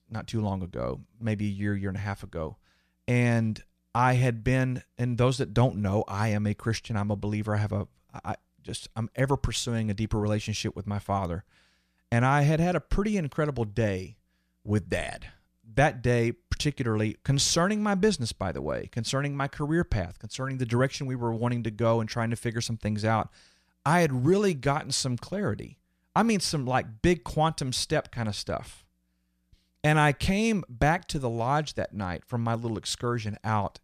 not too long ago, maybe a year year and a half ago, and I had been. And those that don't know, I am a Christian. I'm a believer. I have a. I, Just, I'm ever pursuing a deeper relationship with my father. And I had had a pretty incredible day with dad. That day, particularly concerning my business, by the way, concerning my career path, concerning the direction we were wanting to go and trying to figure some things out. I had really gotten some clarity. I mean, some like big quantum step kind of stuff. And I came back to the lodge that night from my little excursion out